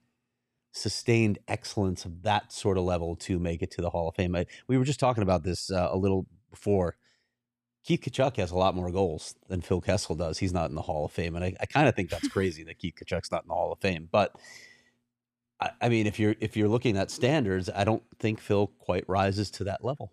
sustained excellence of that sort of level to make it to the Hall of Fame. I, we were just talking about this uh, a little before. Keith Kachuk has a lot more goals than Phil Kessel does. He's not in the Hall of Fame. And I, I kind of think that's crazy that Keith Kachuk's not in the Hall of Fame. But I, I mean, if you're if you're looking at standards, I don't think Phil quite rises to that level.